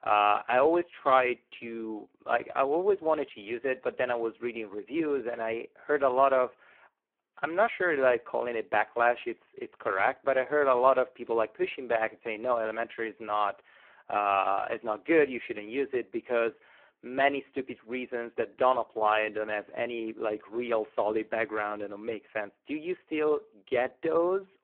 i always tried to like i always wanted to use it but then i was reading reviews and i heard a lot of I'm not sure like calling it backlash. it's it's correct. But I heard a lot of people like pushing back and saying, no, elementary is not uh, is not good. You shouldn't use it because many stupid reasons that don't apply and don't have any like real solid background and don't make sense. Do you still get those?